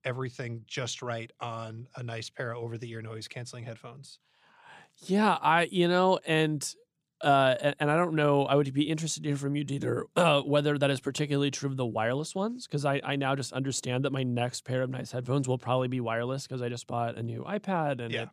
everything just right on a nice pair of over-the-ear noise cancelling headphones yeah i you know and uh, and, and I don't know, I would be interested to hear from you, Dieter, uh, whether that is particularly true of the wireless ones, because I, I now just understand that my next pair of nice headphones will probably be wireless because I just bought a new iPad and yeah. it